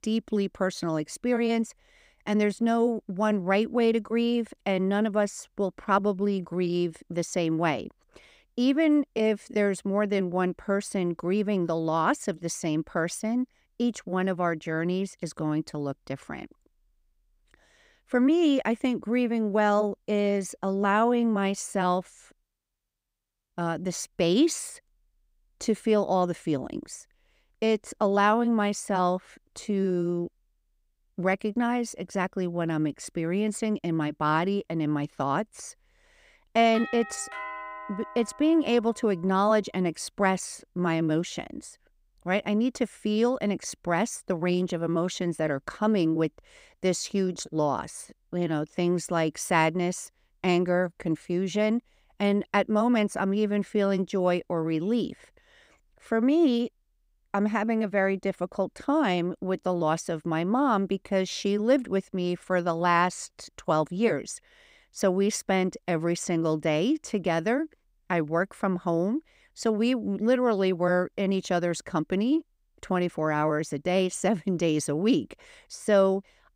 deeply personal experience, and there's no one right way to grieve, and none of us will probably grieve the same way. Even if there's more than one person grieving the loss of the same person, each one of our journeys is going to look different. For me, I think grieving well is allowing myself uh, the space to feel all the feelings. It's allowing myself to recognize exactly what I'm experiencing in my body and in my thoughts, and it's it's being able to acknowledge and express my emotions right i need to feel and express the range of emotions that are coming with this huge loss you know things like sadness anger confusion and at moments i'm even feeling joy or relief for me i'm having a very difficult time with the loss of my mom because she lived with me for the last 12 years so we spent every single day together i work from home so we literally were in each other's company 24 hours a day, 7 days a week. So